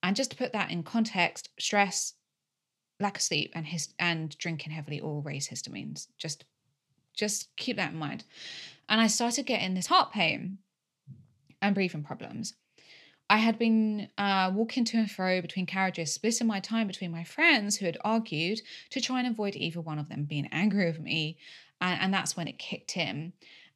And just to put that in context, stress, lack of sleep, and his and drinking heavily all raise histamines. Just, just keep that in mind. And I started getting this heart pain and breathing problems. I had been uh, walking to and fro between carriages, splitting my time between my friends who had argued to try and avoid either one of them being angry with me, and, and that's when it kicked in.